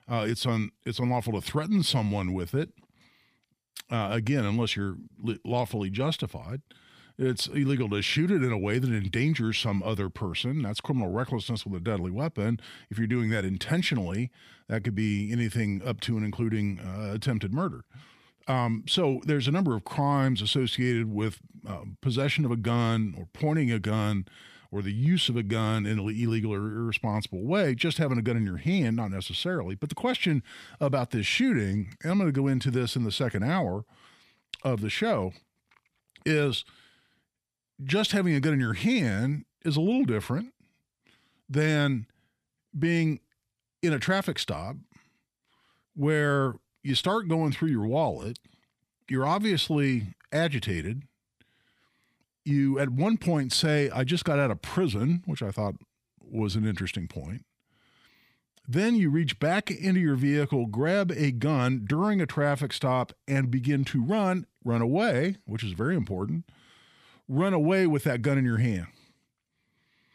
uh, it's, un, it's unlawful to threaten someone with it uh, again unless you're lawfully justified it's illegal to shoot it in a way that endangers some other person. That's criminal recklessness with a deadly weapon. If you're doing that intentionally, that could be anything up to and including uh, attempted murder. Um, so there's a number of crimes associated with uh, possession of a gun or pointing a gun or the use of a gun in an illegal or irresponsible way. Just having a gun in your hand, not necessarily. But the question about this shooting, and I'm going to go into this in the second hour of the show, is. Just having a gun in your hand is a little different than being in a traffic stop where you start going through your wallet. You're obviously agitated. You, at one point, say, I just got out of prison, which I thought was an interesting point. Then you reach back into your vehicle, grab a gun during a traffic stop, and begin to run, run away, which is very important. Run away with that gun in your hand.